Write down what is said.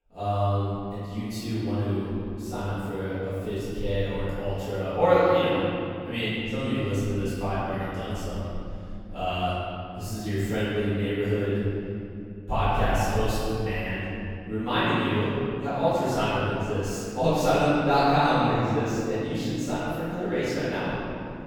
um, and you too want to sign up for a 50K or an ultra or, you know, I mean, some of you listening to this probably have already done some. Uh, this is your friendly neighborhood podcast host man reminding you. That ultra sign up exists. up.com exists, and you should sign up for another race right now.